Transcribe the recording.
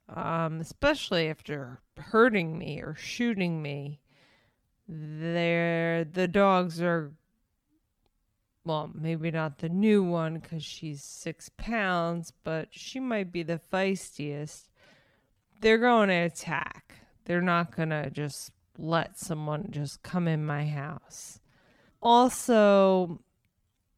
um, especially after hurting me or shooting me. They the dogs are, well, maybe not the new one because she's six pounds, but she might be the feistiest. They're going to attack. They're not gonna just let someone just come in my house. Also,